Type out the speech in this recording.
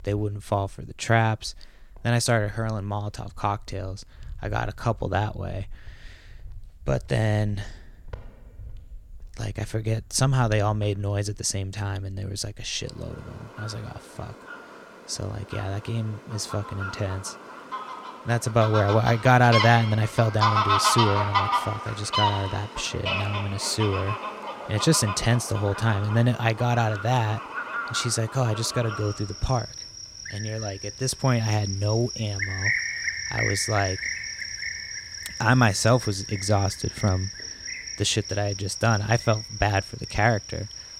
they wouldn't fall for the traps. Then I started hurling Molotov cocktails. I got a couple that way. But then, like I forget, somehow they all made noise at the same time, and there was like a shitload of them. And I was like, oh fuck. So like, yeah, that game is fucking intense that's about where I, I got out of that and then i fell down into the sewer and i'm like fuck i just got out of that shit now i'm in a sewer and it's just intense the whole time and then i got out of that and she's like oh i just got to go through the park and you're like at this point i had no ammo i was like i myself was exhausted from the shit that i had just done i felt bad for the character